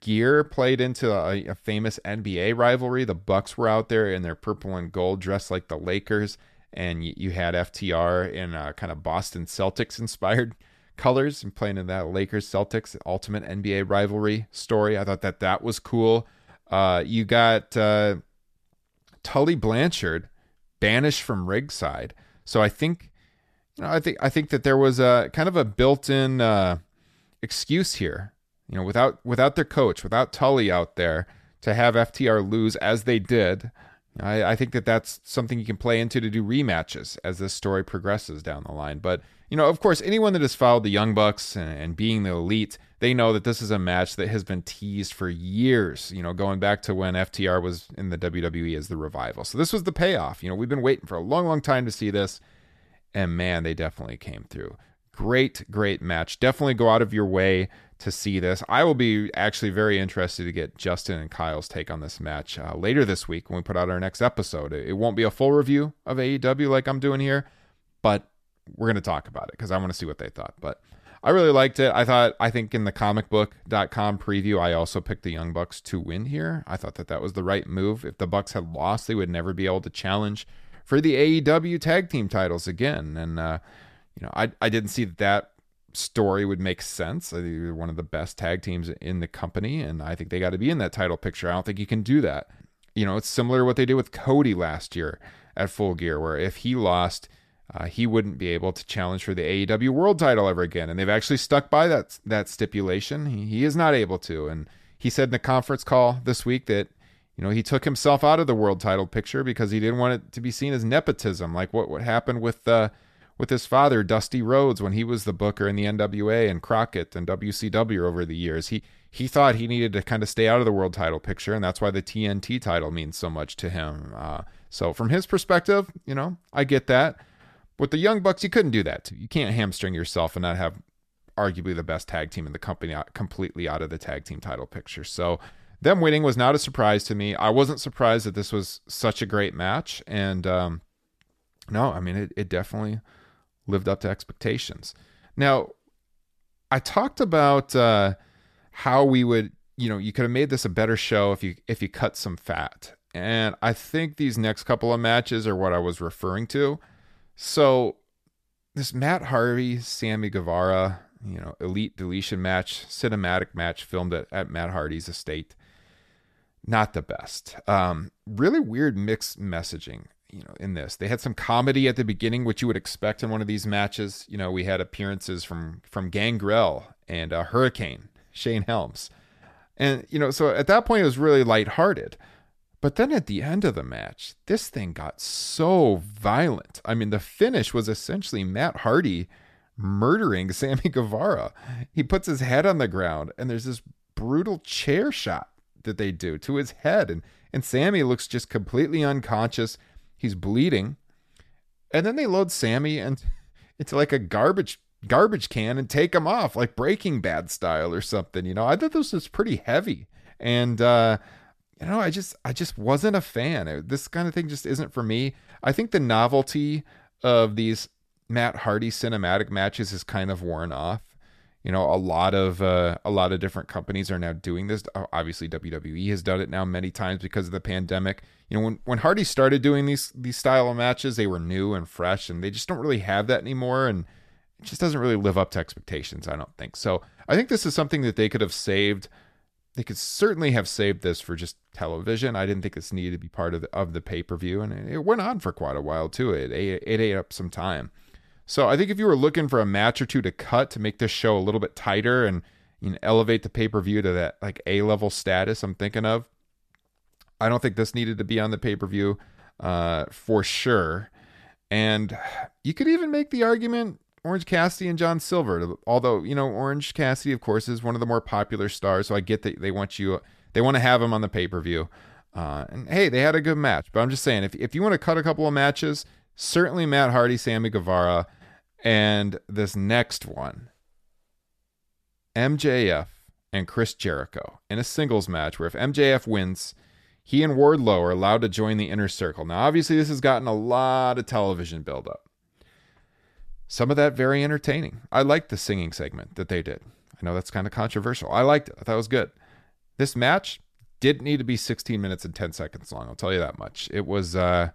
gear played into a, a famous NBA rivalry. The Bucks were out there in their purple and gold, dressed like the Lakers, and you, you had FTR in a kind of Boston Celtics inspired. Colors and playing in that Lakers Celtics ultimate NBA rivalry story. I thought that that was cool. Uh, you got uh, Tully Blanchard banished from Rigside, so I think, you know, I think I think that there was a kind of a built-in uh, excuse here. You know, without without their coach, without Tully out there to have FTR lose as they did, I, I think that that's something you can play into to do rematches as this story progresses down the line, but. You know, of course, anyone that has followed the Young Bucks and, and being the elite, they know that this is a match that has been teased for years, you know, going back to when FTR was in the WWE as the revival. So, this was the payoff. You know, we've been waiting for a long, long time to see this. And, man, they definitely came through. Great, great match. Definitely go out of your way to see this. I will be actually very interested to get Justin and Kyle's take on this match uh, later this week when we put out our next episode. It, it won't be a full review of AEW like I'm doing here, but. We're going to talk about it because I want to see what they thought. But I really liked it. I thought, I think in the comicbook.com preview, I also picked the Young Bucks to win here. I thought that that was the right move. If the Bucks had lost, they would never be able to challenge for the AEW tag team titles again. And, uh, you know, I I didn't see that, that story would make sense. I think they're one of the best tag teams in the company. And I think they got to be in that title picture. I don't think you can do that. You know, it's similar to what they did with Cody last year at Full Gear, where if he lost, uh, he wouldn't be able to challenge for the AEW World Title ever again, and they've actually stuck by that that stipulation. He, he is not able to, and he said in a conference call this week that you know he took himself out of the world title picture because he didn't want it to be seen as nepotism, like what, what happened with the, with his father Dusty Rhodes when he was the Booker in the NWA and Crockett and WCW over the years. He he thought he needed to kind of stay out of the world title picture, and that's why the TNT title means so much to him. Uh, so from his perspective, you know, I get that. With the Young Bucks, you couldn't do that. You can't hamstring yourself and not have arguably the best tag team in the company completely out of the tag team title picture. So, them winning was not a surprise to me. I wasn't surprised that this was such a great match. And um, no, I mean, it, it definitely lived up to expectations. Now, I talked about uh, how we would, you know, you could have made this a better show if you if you cut some fat. And I think these next couple of matches are what I was referring to. So, this Matt Harvey, Sammy Guevara, you know, elite deletion match, cinematic match filmed at, at Matt Hardy's estate. Not the best. Um, really weird mixed messaging, you know, in this. They had some comedy at the beginning, which you would expect in one of these matches. You know, we had appearances from from Gangrel and uh, Hurricane Shane Helms. And, you know, so at that point, it was really lighthearted. But then at the end of the match, this thing got so violent. I mean the finish was essentially Matt Hardy murdering Sammy Guevara. He puts his head on the ground and there's this brutal chair shot that they do to his head and, and Sammy looks just completely unconscious. He's bleeding. And then they load Sammy and into like a garbage garbage can and take him off, like breaking bad style or something, you know. I thought this was pretty heavy. And uh you know, I just I just wasn't a fan. This kind of thing just isn't for me. I think the novelty of these Matt Hardy cinematic matches has kind of worn off. You know, a lot of uh, a lot of different companies are now doing this. Obviously, WWE has done it now many times because of the pandemic. You know, when, when Hardy started doing these these style of matches, they were new and fresh, and they just don't really have that anymore, and it just doesn't really live up to expectations, I don't think. So I think this is something that they could have saved they could certainly have saved this for just television i didn't think this needed to be part of the, of the pay-per-view and it went on for quite a while too it ate, it ate up some time so i think if you were looking for a match or two to cut to make this show a little bit tighter and you know, elevate the pay-per-view to that like a-level status i'm thinking of i don't think this needed to be on the pay-per-view uh, for sure and you could even make the argument Orange Cassidy and John Silver. Although you know Orange Cassidy, of course, is one of the more popular stars, so I get that they want you. They want to have him on the pay per view. Uh, and hey, they had a good match. But I'm just saying, if if you want to cut a couple of matches, certainly Matt Hardy, Sammy Guevara, and this next one, MJF and Chris Jericho in a singles match, where if MJF wins, he and Wardlow are allowed to join the inner circle. Now, obviously, this has gotten a lot of television buildup. Some of that very entertaining. I liked the singing segment that they did. I know that's kind of controversial. I liked it. I thought it was good. This match didn't need to be 16 minutes and 10 seconds long. I'll tell you that much. It was